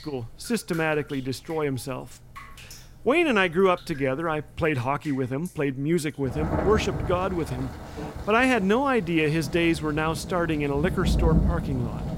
systematically destroy himself. Wayne and I grew up together. I played hockey with him, played music with him, worshiped God with him. But I had no idea his days were now starting in a liquor store parking lot